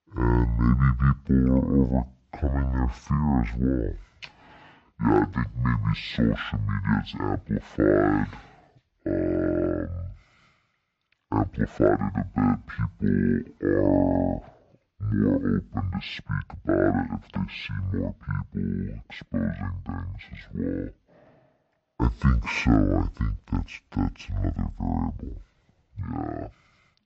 and maybe people are overcoming their fear as well. Yeah, I think maybe social media is amplified. Um amplified it a bit. People are more open to speak about it if they see more people exposing things as well. I think so. I think that's, that's another variable. Yeah.